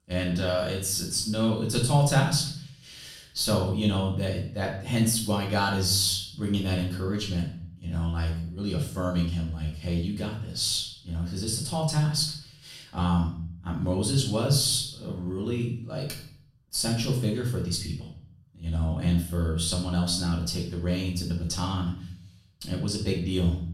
and uh, it's it's no, it's a tall task. So you know that that hence why God is bringing that encouragement, you know, like really affirming him, like, "Hey, you got this," you know, because it's a tall task. Um, Moses was a really like central figure for these people. You know, and for someone else now to take the reins and the baton, it was a big deal.